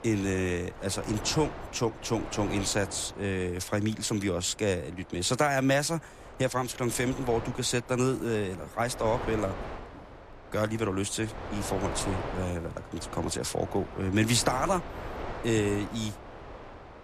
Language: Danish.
en, øh, altså en tung, tung, tung tung indsats øh, fra Emil, som vi også skal lytte med. Så der er masser her frem til kl. 15, hvor du kan sætte dig ned, øh, eller rejse dig op, eller gøre lige hvad du har lyst til, i forhold til hvad, hvad der kommer til at foregå. Men vi starter øh, i